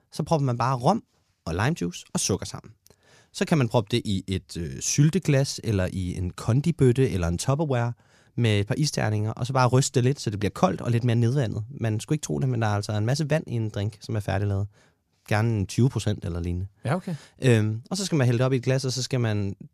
så prøver man bare rom og limejuice og sukker sammen. Så kan man proppe det i et øh, sylteglas, eller i en kondibøtte, eller en topperware med et par isterninger, og så bare ryste lidt, så det bliver koldt og lidt mere nedvandet. Man skulle ikke tro det, men der er altså en masse vand i en drink, som er færdiglavet, Gerne en 20 procent eller lignende. Ja, okay. Øhm, og så skal man hælde det op i et glas, og så skal man